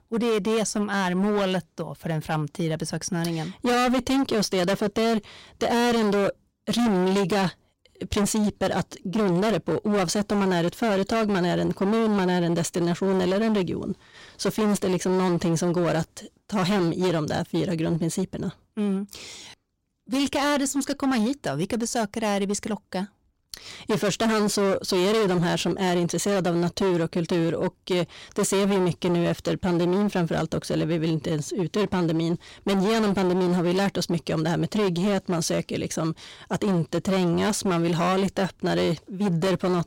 Och det är det som är målet då för den framtida besöksnäringen? Ja, vi tänker oss det, därför att det är, det är ändå rimliga principer att grunda det på, oavsett om man är ett företag, man är en kommun, man är en destination eller en region, så finns det liksom någonting som går att ta hem i de där fyra grundprinciperna. Mm. Vilka är det som ska komma hit då? Vilka besökare är det vi ska locka? I första hand så, så är det ju de här som är intresserade av natur och kultur och det ser vi mycket nu efter pandemin framför allt också eller vi vill inte ens ut ur pandemin men genom pandemin har vi lärt oss mycket om det här med trygghet man söker liksom att inte trängas man vill ha lite öppnare vidder på